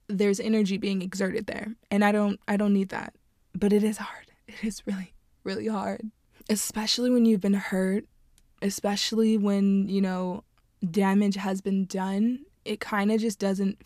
there's energy being exerted there and i don't I don't need that but it is hard it is really. Really hard, especially when you've been hurt, especially when you know damage has been done, it kind of just doesn't